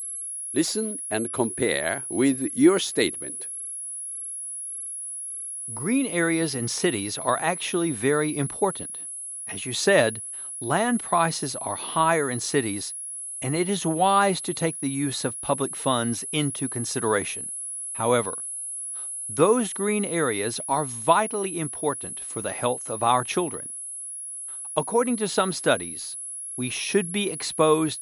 Listen and compare with your statement. Green areas in cities are actually very important. As you said, land prices are higher in cities, and it is wise to take the use of public funds into consideration. However, those green areas are vitally important for the health of our children. According to some studies, we should be exposed